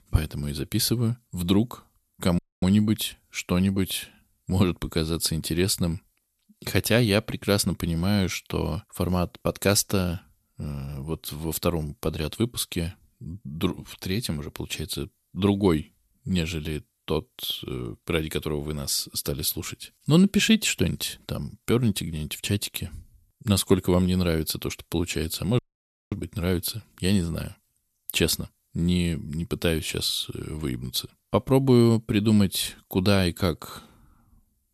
Поэтому и записываю. Вдруг кому-нибудь что-нибудь может показаться интересным. Хотя я прекрасно понимаю, что формат подкаста вот во втором подряд выпуске, в третьем уже получается другой, нежели тот, ради которого вы нас стали слушать. Но ну, напишите что-нибудь там, перните где-нибудь в чатике, насколько вам не нравится то, что получается. А может быть, нравится. Я не знаю. Честно. Не, не пытаюсь сейчас выебнуться. Попробую придумать, куда и как